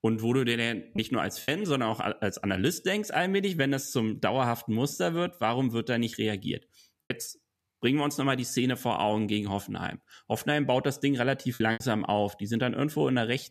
Und wo du dir nicht nur als Fan, sondern auch als Analyst denkst, allmählich, wenn das zum dauerhaften Muster wird, warum wird da nicht reagiert? Jetzt bringen wir uns noch mal die Szene vor Augen gegen Hoffenheim. Hoffenheim baut das Ding relativ langsam auf. Die sind dann irgendwo in der